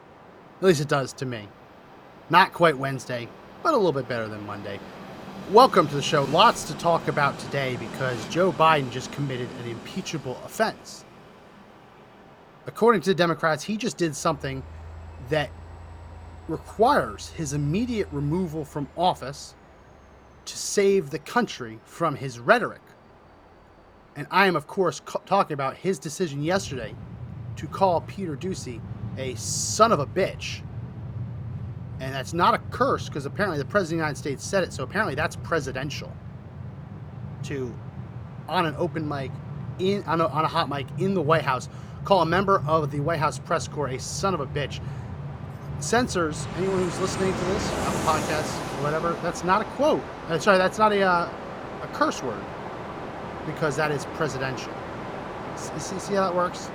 At least it does to me. Not quite Wednesday, but a little bit better than Monday. Welcome to the show. Lots to talk about today because Joe Biden just committed an impeachable offense. According to the Democrats, he just did something that requires his immediate removal from office to save the country from his rhetoric. And I am, of course, cu- talking about his decision yesterday to call Peter Ducey a son of a bitch. And that's not a curse because apparently the president of the United States said it. So apparently that's presidential to on an open mic, in on a, on a hot mic in the White House. Call a member of the White House press corps a son of a bitch. Censors anyone who's listening to this, Apple Podcasts or whatever. That's not a quote. Uh, sorry, that's not a uh, a curse word, because that is presidential. See, see how that works?